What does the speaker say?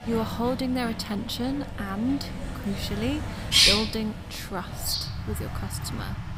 you're holding their attention and crucially building trust with your customer.